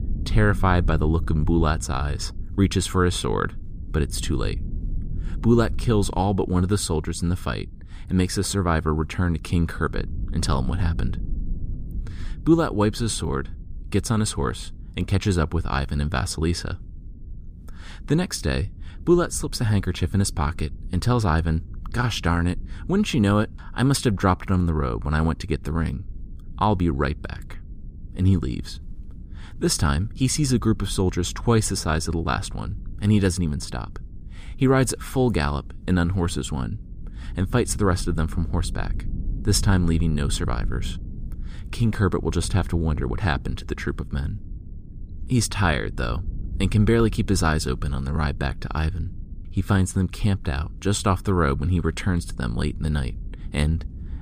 terrified by the look in Bulat's eyes, reaches for his sword, but it's too late. Bulat kills all but one of the soldiers in the fight and makes the survivor return to King Kerbet and tell him what happened. Bulat wipes his sword, gets on his horse, and catches up with Ivan and Vasilisa. The next day, Boulette slips a handkerchief in his pocket and tells Ivan, "Gosh, darn it! Wouldn't you know it? I must have dropped it on the road when I went to get the ring. I'll be right back." And he leaves this time. He sees a group of soldiers twice the size of the last one, and he doesn't even stop. He rides at full gallop and unhorses one, and fights the rest of them from horseback, this time leaving no survivors. King Kerbert will just have to wonder what happened to the troop of men. He's tired, though and can barely keep his eyes open on the ride back to Ivan. He finds them camped out just off the road when he returns to them late in the night, and